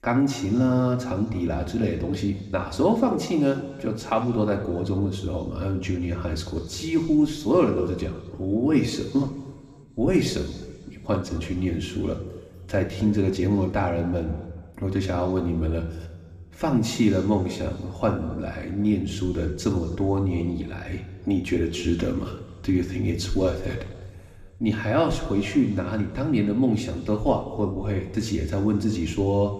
钢琴啦、长笛啦之类的东西。哪时候放弃呢？就差不多在国中的时候嘛。Junior high school，几乎所有人都是这样。为什么？为什么？你换成去念书了，在听这个节目的大人们，我就想要问你们了。放弃了梦想，换来念书的这么多年以来，你觉得值得吗？Do you think it's worth it？你还要回去拿你当年的梦想的话，会不会自己也在问自己说